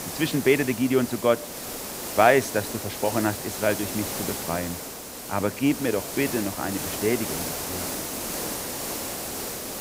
Inzwischen betete Gideon zu Gott, ich weiß, dass du versprochen hast, Israel durch mich zu befreien, aber gib mir doch bitte noch eine Bestätigung dafür.